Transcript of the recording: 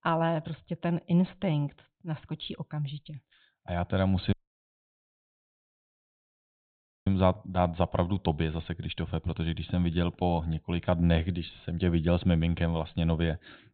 ale prostě ten instinkt naskočí okamžitě. A já teda musím dát zapravdu tobě zase, Krištofe, protože když jsem viděl po několika dnech, když jsem tě viděl s miminkem vlastně nově,